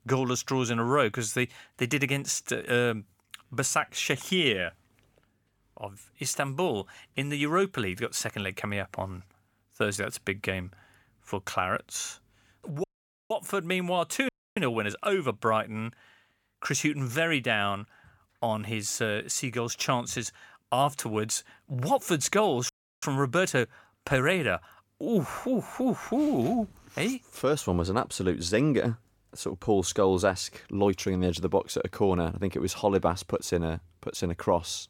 goalless draws in a row because they, they did against uh, um, Basak Shahir of Istanbul in the Europa League. They've got second leg coming up on Thursday. That's a big game for Clarets. Watford, meanwhile, two-nil winners over Brighton. Chris Houghton very down on his uh, Seagulls' chances afterwards. Watford's goals from Roberto Pereira. Ooh, Hey, eh? first one was an absolute zinger. Sort of Paul Scholes esque loitering in the edge of the box at a corner. I think it was Holly Bass puts in a puts in a cross